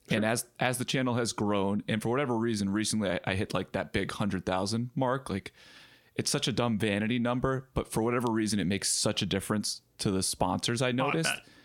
And as as the channel has grown, and for whatever reason, recently I, I hit like that big hundred thousand mark. Like it's such a dumb vanity number, but for whatever reason, it makes such a difference to the sponsors. I noticed, well, I